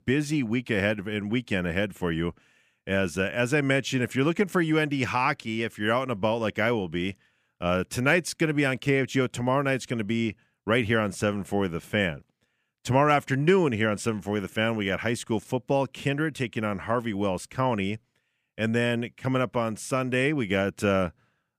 busy week ahead and weekend ahead for you. As, uh, as I mentioned, if you're looking for UND hockey, if you're out and about like I will be, uh, tonight's going to be on KFGO. Tomorrow night's going to be right here on 740, the fan. Tomorrow afternoon here on 740, the fan, we got high school football, kindred taking on Harvey Wells County. And then coming up on Sunday, we got